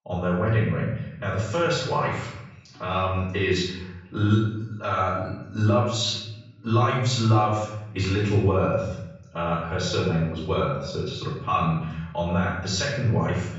on their wedding ring. Now, the first wife. Um, is uh, love's lives love is little worth uh, her surname was worth so it's a sort of pun on that the second wife